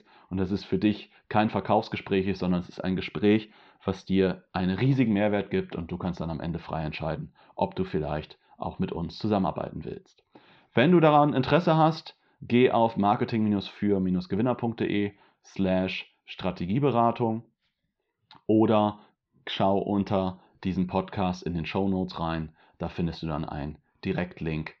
und das ist für dich kein Verkaufsgespräch ist, sondern es ist ein Gespräch, was dir einen riesigen Mehrwert gibt und du kannst dann am Ende frei entscheiden, ob du vielleicht auch mit uns zusammenarbeiten willst. Wenn du daran Interesse hast, geh auf marketing-für-gewinner.de/slash-strategieberatung oder schau unter diesem Podcast in den Show Notes rein. Da findest du dann einen Direktlink